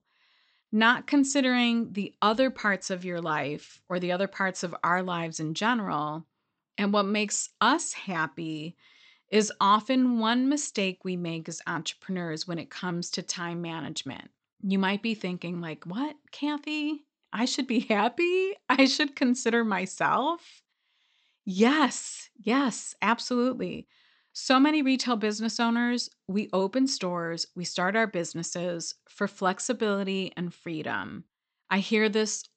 not considering the other parts of your life or the other parts of our lives in general. And what makes us happy. Is often one mistake we make as entrepreneurs when it comes to time management. You might be thinking, like, what, Kathy? I should be happy? I should consider myself? Yes, yes, absolutely. So many retail business owners, we open stores, we start our businesses for flexibility and freedom. I hear this